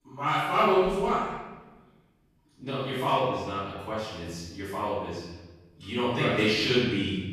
my follow up is why no your follow-up is not a question it's your follow-up is you don't think right. they should be